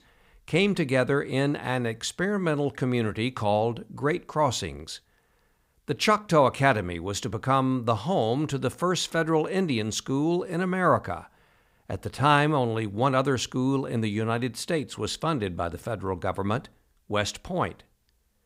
came together in an experimental community called Great Crossings. The Choctaw Academy was to become the home to the first federal Indian school in America. At the time, only one other school in the United States was funded by the federal government West Point.